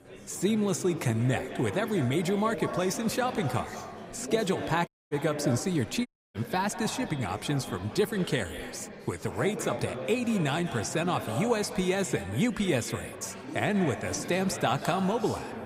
seamlessly connect with every major marketplace and shopping cart. Schedule package pickups and see your cheapest and fastest shipping options from different carriers. With rates up to 89% off USPS and UPS rates. And with the Stamps.com mobile app,